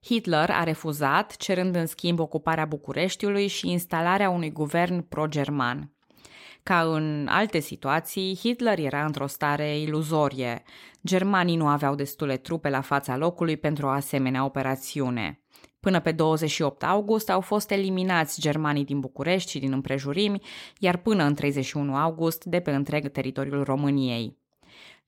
Hitler a refuzat, cerând în schimb ocuparea Bucureștiului și instalarea unui guvern pro-german. Ca în alte situații, Hitler era într-o stare iluzorie. Germanii nu aveau destule trupe la fața locului pentru o asemenea operațiune. Până pe 28 august au fost eliminați germanii din București și din împrejurimi, iar până în 31 august de pe întreg teritoriul României.